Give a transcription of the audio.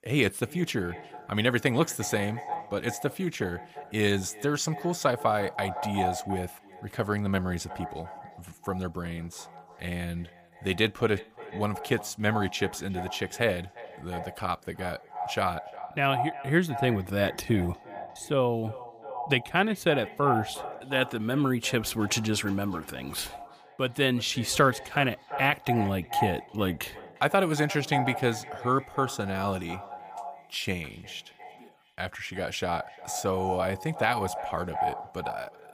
hey, it's the future. I mean, everything looks the same, but it's the future is there's some cool sci-fi ideas with recovering the memories of people from their brains and they did put a, one of Kit's memory chips into the chick's head, the the cop that got shot now here here's the thing with that too. So they kind of said at first that the memory chips were to just remember things. But then she starts kind of acting like Kit, like I thought it was interesting because her personality changed yeah. after she got shot. So I think that was part of it, but I,